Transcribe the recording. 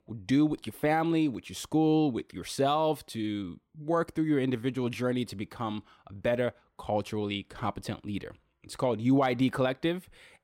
do with your family, with your school, with yourself to work through your individual journey to become a better, culturally competent leader. It's called UID Collective,